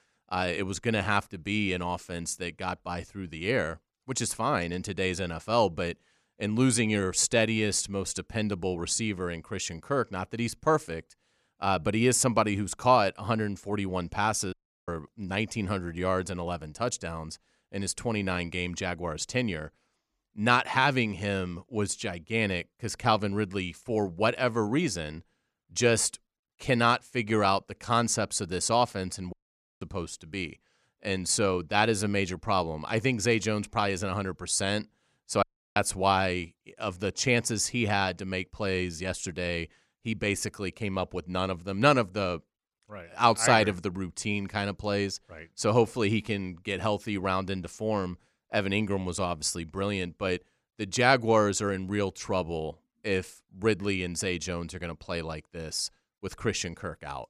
it was going to have to be an offense that got by through the air which is fine in today's nfl but in losing your steadiest most dependable receiver in christian kirk not that he's perfect uh, but he is somebody who's caught 141 passes 1900 yards and 11 touchdowns in his 29 game jaguars tenure not having him was gigantic because Calvin Ridley, for whatever reason, just cannot figure out the concepts of this offense and where supposed to be. And so that is a major problem. I think Zay Jones probably isn't 100%. So that's why, of the chances he had to make plays yesterday, he basically came up with none of them, none of the right. outside of the routine kind of plays. Right. So hopefully he can get healthy, round into form. Evan Ingram was obviously brilliant, but the Jaguars are in real trouble if Ridley and Zay Jones are going to play like this with Christian Kirk out.